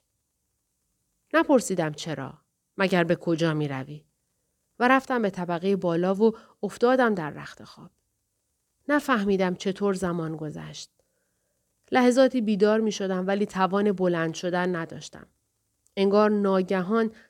نپرسیدم چرا؟ مگر به کجا می روی؟ و رفتم به طبقه بالا و افتادم در رخت خواب. نفهمیدم چطور زمان گذشت. لحظاتی بیدار می شدم ولی توان بلند شدن نداشتم. انگار ناگهان